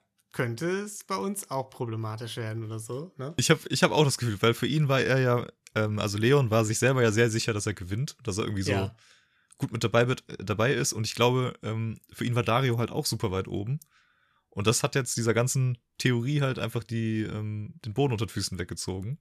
Könnte es bei uns auch problematisch werden oder so? Ne? Ich habe ich hab auch das Gefühl, weil für ihn war er ja, ähm, also Leon war sich selber ja sehr sicher, dass er gewinnt, dass er irgendwie ja. so gut mit dabei, be- dabei ist. Und ich glaube, ähm, für ihn war Dario halt auch super weit oben. Und das hat jetzt dieser ganzen Theorie halt einfach die, ähm, den Boden unter den Füßen weggezogen,